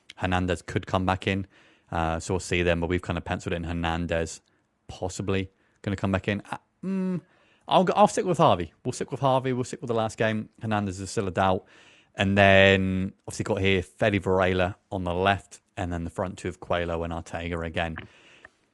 Hernandez could come back in. Uh, so we'll see them. But we've kind of penciled in Hernandez possibly going to come back in. Uh, mm, I'll, I'll stick with Harvey. We'll stick with Harvey. We'll stick with the last game. Hernandez is still a doubt. And then obviously got here Fede Varela on the left. And then the front two of Coelho and Ortega again.